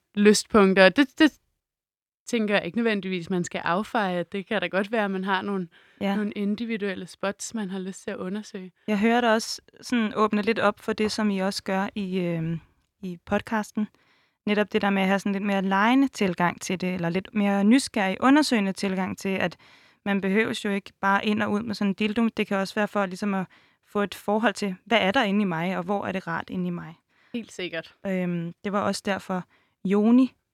lystpunkter. Det, det tænker jeg ikke nødvendigvis, man skal affeje at det. Kan da godt være, at man har nogle ja. nogle individuelle spots, man har lyst til at undersøge. Jeg hører det også sådan åbne lidt op for det, som I også gør i øh, i podcasten. Netop det der med at have sådan lidt mere lejende tilgang til det eller lidt mere nysgerrig undersøgende tilgang til, at man behøver jo ikke bare ind og ud med sådan en dildum. Det kan også være for ligesom at få et forhold til, hvad er der inde i mig, og hvor er det rart inde i mig. Helt sikkert. Øhm, det var også derfor,